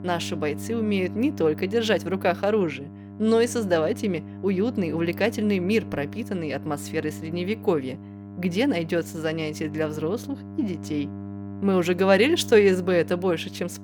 наши бойцы умеют не только держать в руках оружие, но и создавать ими уютный, увлекательный мир, пропитанный атмосферой Средневековья, где найдется занятие для взрослых и детей. Мы уже говорили, что ЕСБ – это больше, чем